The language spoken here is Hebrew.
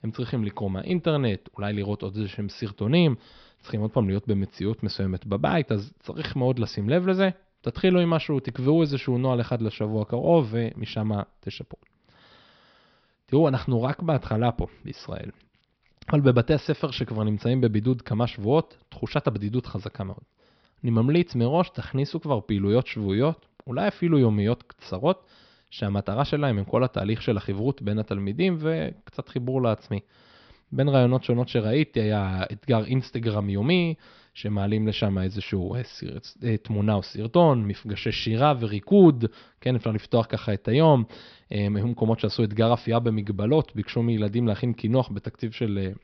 הם צריכים לקרוא מהאינטרנט, אולי לראות עוד איזה שהם סרטונים, צריכים עוד פעם להיות במציאות מסוימת בבית, אז צריך מאוד לשים לב לזה. תתחילו עם משהו, תקבעו איזשהו נוהל אחד לשבוע הקרוב, ומשם תשאפו. תראו, אנחנו רק בהתחלה פה, בישראל. אבל בבתי הספר שכבר נמצאים בבידוד כמה שבועות, תחושת הבדידות חזקה מאוד. אני ממליץ מראש, תכניסו כבר פעילויות שבועיות, אולי אפילו יומיות קצרות. שהמטרה שלהם עם כל התהליך של החברות בין התלמידים וקצת חיבור לעצמי. בין רעיונות שונות שראיתי היה אתגר אינסטגרם יומי, שמעלים לשם איזשהו סיר... תמונה או סרטון, מפגשי שירה וריקוד, כן, אפשר לפתוח ככה את היום. הם הם מקומות שעשו אתגר אפייה במגבלות, ביקשו מילדים להכין קינוח בתקציב של